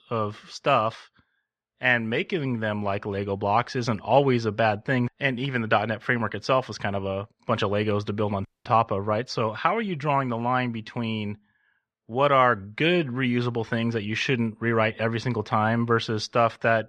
of stuff and making them like Lego blocks isn't always a bad thing. And even the .NET framework itself is kind of a bunch of Legos to build on top of, right? So, how are you drawing the line between what are good reusable things that you shouldn't rewrite every single time versus stuff that